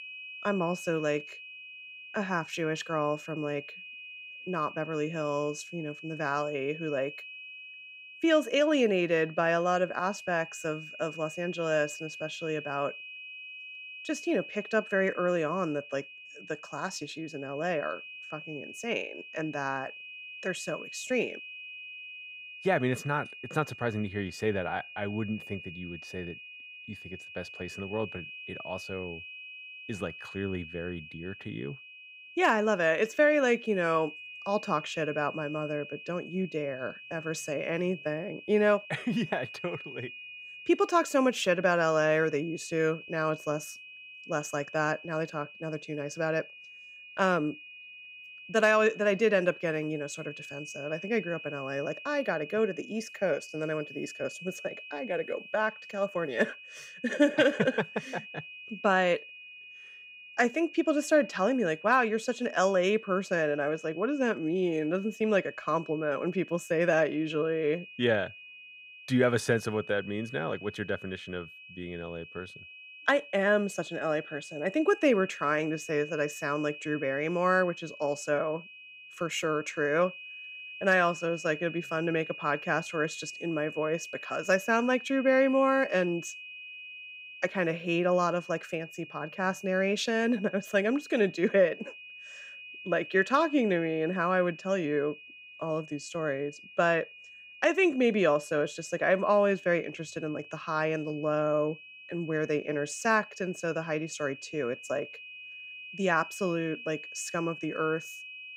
I'm also like a half Jewish girl from like not Beverly Hills, you know, from the valley who like feels alienated by a lot of aspects of, of Los Angeles and especially about just, you know, picked up very early on that like the class issues in LA are fucking insane and that they're so extreme. Yeah, I mean it's not it's not surprising to hear you say that. I I wouldn't think that you would say that you think it's the best place in the world, but it also is like clearly very dear to you. Yeah, I love it. It's very like, you know, I'll talk shit about my mother, but don't you dare ever say anything. You know? yeah, totally. People talk so much shit about LA or they used to. Now it's less less like that. Now they talk now they're too nice about it. Um that I, always, that I did end up getting you know sort of defensive i think i grew up in la like i gotta go to the east coast and then i went to the east coast and was like i gotta go back to california but i think people just started telling me like wow you're such an la person and i was like what does that mean It doesn't seem like a compliment when people say that usually yeah do you have a sense of what that means now like what's your definition of being an la person I am such an LA person. I think what they were trying to say is that I sound like Drew Barrymore, which is also for sure true. And I also was like, it'd be fun to make a podcast where it's just in my voice because I sound like Drew Barrymore. And I kind of hate a lot of like fancy podcast narration. And I was like, I'm just going to do it like you're talking to me and how I would tell you all of these stories. But I think maybe also it's just like, I'm always very interested in like the high and the low and where they intersect and so the Heidi story too it's like the absolute like scum of the earth